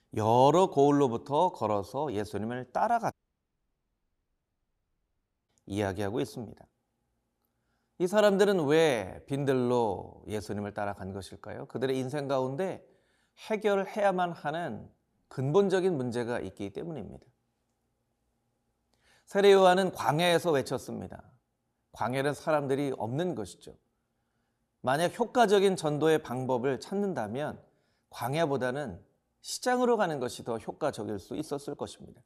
여러 거울로부터 걸어서 예수님을 따라갔다라고 이야기하고 있습니다. 이 사람들은 왜 빈들로 예수님을 따라 간 것일까요? 그들의 인생 가운데 해결을 해야만 하는 근본적인 문제가 있기 때문입니다. 세례요한은 광야에서 외쳤습니다. 광야는 사람들이 없는 것이죠. 만약 효과적인 전도의 방법을 찾는다면 광야보다는 시장으로 가는 것이 더 효과적일 수 있었을 것입니다.